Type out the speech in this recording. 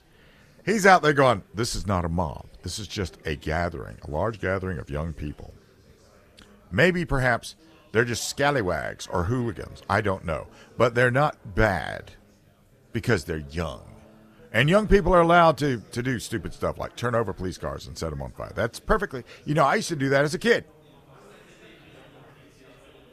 He's out there going, This is not a mob. This is just a gathering, a large gathering of young people. Maybe, perhaps, they're just scallywags or hooligans. I don't know. But they're not bad because they're young. And young people are allowed to, to do stupid stuff like turn over police cars and set them on fire. That's perfectly, you know, I used to do that as a kid